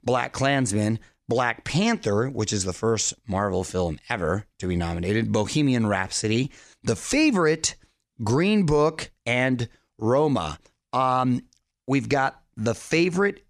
Black Klansman, Black Panther, which is the first Marvel film ever to be nominated, Bohemian Rhapsody, The Favorite, Green Book, and Roma. Um, we've got The Favorite